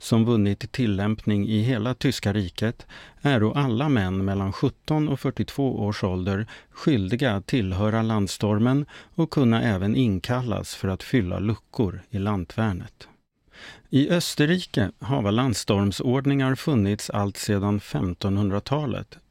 som vunnit tillämpning i hela Tyska riket, då alla män mellan 17 och 42 års ålder skyldiga att tillhöra landstormen och kunna även inkallas för att fylla luckor i lantvärnet. I Österrike har landstormsordningar funnits allt sedan 1500-talet,